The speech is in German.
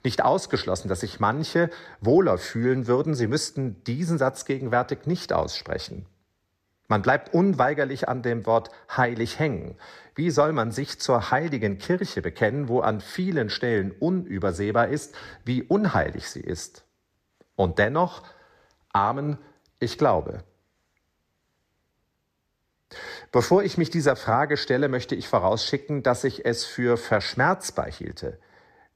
Nicht ausgeschlossen, dass sich manche wohler fühlen würden, sie müssten diesen Satz gegenwärtig nicht aussprechen. Man bleibt unweigerlich an dem Wort heilig hängen. Wie soll man sich zur heiligen Kirche bekennen, wo an vielen Stellen unübersehbar ist, wie unheilig sie ist? Und dennoch, Amen, ich glaube. Bevor ich mich dieser Frage stelle, möchte ich vorausschicken, dass ich es für verschmerzbar hielte,